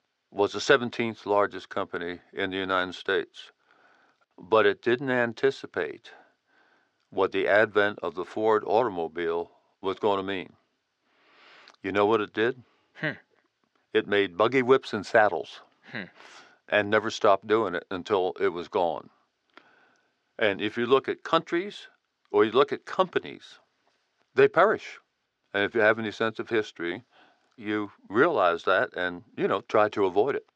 was the 17th largest company in the United States. But it didn't anticipate what the advent of the Ford automobile was going to mean. You know what it did? Hmm. It made buggy whips and saddles. Hmm. And never stopped doing it until it was gone. And if you look at countries or you look at companies, they perish. And if you have any sense of history, you realize that and, you know, try to avoid it.